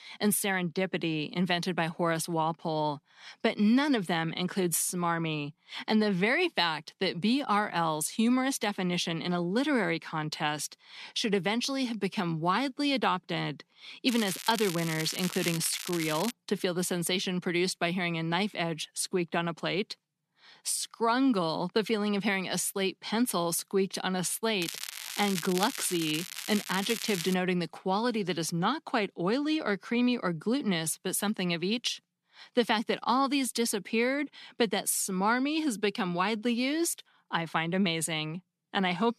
and serendipity, invented by Horace Walpole. But none of them includes smarmy, and the very fact that BRL's humorous definition in a literary contest should eventually have become widely adopted, even as other winners, including screel, to feel the sensation produced by hearing a knife edge squeaked on a plate. Scrungle, the feeling of hearing a slate pencil squeaked on a slate, and gluxy, an adjective denoting the quality that is not quite oily or creamy or glutinous, but something of each. The fact that all these disappeared, but that smarmy has become widely used, I find amazing. And I hope